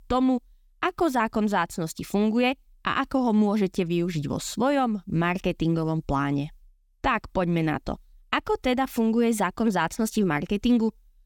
tomu, ako zákon zácnosti funguje a ako ho môžete využiť vo svojom marketingovom pláne. Tak poďme na to. Ako teda funguje zákon zácnosti v marketingu?